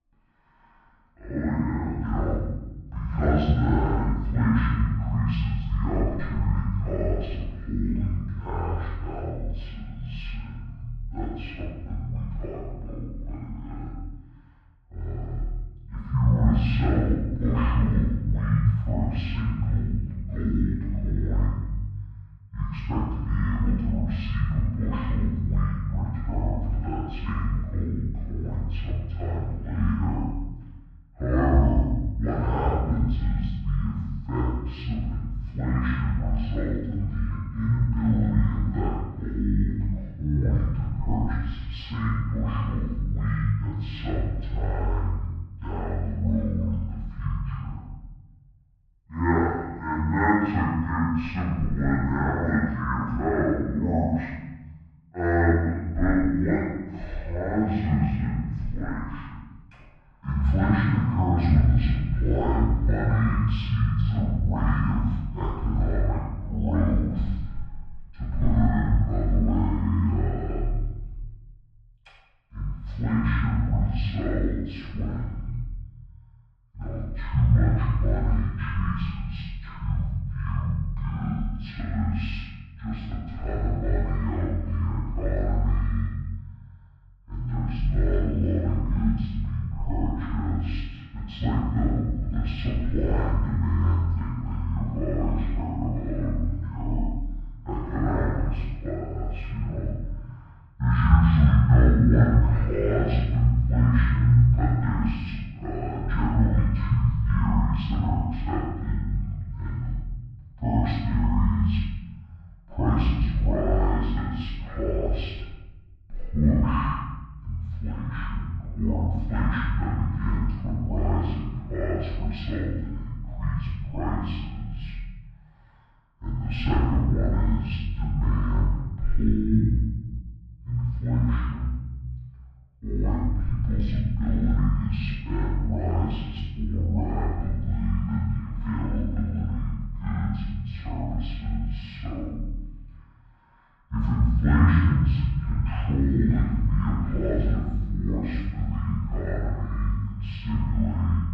oh yeah you know because of that inflation increases the opportunity cost of holding cash balances and that's something we talk about quite a bit uh, if you were to sell a bushel of wheat for a single gold coin, you expect to be able to receive a bushel of wheat in return for that same gold coin sometime later. However, what happens is the effects of inflation result in the inability of that gold coin to purchase the same bushel of wheat at some time down the road in the future. Yeah, and that's a good simple analogy of how it works. Um, but what causes inflation? Inflation occurs when the supply of money exceeds the rate of economic growth. To put it in another way, um, inflation results when you know too much money chases too few goods. So there's just a ton of money out in the economy, and there's not a lot of goods to be purchased. It's like the the supply and demand thing that you've always heard about in your economics oh, yeah. class. You know, there's usually no one cause of inflation, but there's uh, generally two theories that are accepted. And, and the first theory is prices rise as cost push. Inflation, or inflation that begins when rising costs result in increased prices, and the second one is demand pull inflation, or when people's ability to spend rises more rapidly than the availability of goods and services. So, if inflation is controlled, it can be a positive force for the economy. It can stimulate